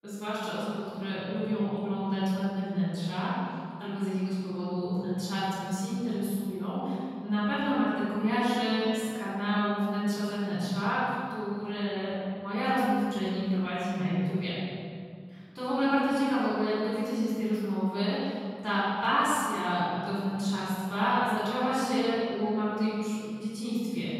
zwłaszcza osoby, które lubią oglądać ładne wnętrza albo z jakiegoś powodu wnętrzarstwem się interesują. Na pewno Magdę kojarzy z kanału wnętrza zewnętrza, który moja rozmówczyni prowadzi na YouTubie. To w ogóle bardzo ciekawe, bo jak dowiecie się z tej rozmowy, ta pasja do wnętrzarstwa zaczęła się u Magdy już w dzieciństwie,